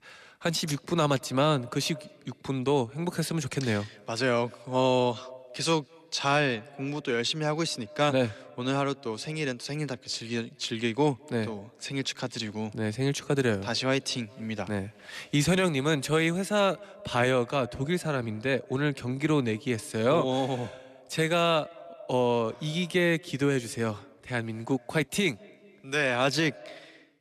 한 16분 남았지만 그 16분도 행복했으면 좋겠네요. 맞아요. 어. 계속 잘 공부도 열심히 하고 있으니까, 네. 오늘 하루또 생일은 또 생일답게 즐기고, 네. 또 생일 축하하리리고 네, 생일 축하드려요 다시 화이팅입니다 네. 이선영님은 저희 회사 바이어가 독일 사람인데 오늘 경기로 내기했어요 오. 제가 어, 이기게 기도해주세요 대한민국 화이팅! 네 아직